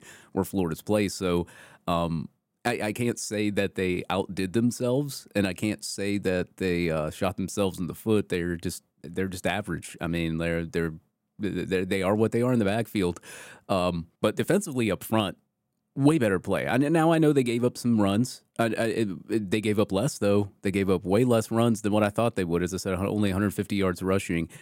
where Florida's play. So. Um, I can't say that they outdid themselves, and I can't say that they uh, shot themselves in the foot. They're just—they're just average. I mean, they're—they're—they they're, are what they are in the backfield, um, but defensively up front way better play now i know they gave up some runs they gave up less though they gave up way less runs than what i thought they would as i said only 150 yards rushing